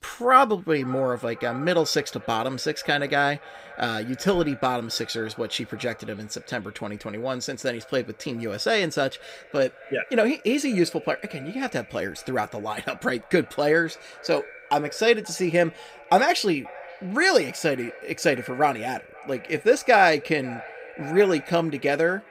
probably more of like a middle six to bottom six kind of guy uh utility bottom sixer is what she projected him in september 2021 since then he's played with team usa and such but yeah. you know he, he's a useful player again you have to have players throughout the lineup right good players so i'm excited to see him i'm actually really excited excited for ronnie adder like if this guy can really come together